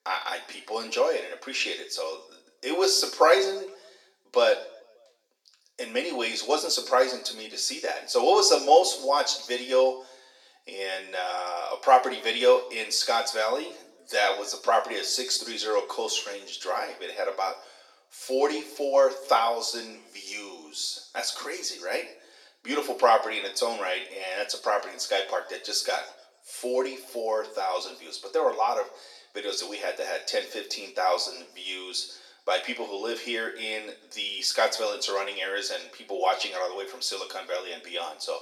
I, I people enjoy it and appreciate it. So it was surprising, but. In many ways, wasn't surprising to me to see that. So, what was the most watched video in uh, a property video in Scotts Valley? That was the property at 630 Coast Range Drive. It had about 44,000 views. That's crazy, right? Beautiful property in its own right. And that's a property in Sky Park that just got 44,000 views. But there were a lot of videos that we had that had 10, 15,000 views by people who live here in the scottsville and surrounding areas and people watching it all the way from silicon valley and beyond so